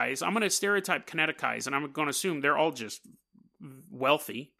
I'm gonna stereotype Connecticuties, and I'm gonna assume they're all just wealthy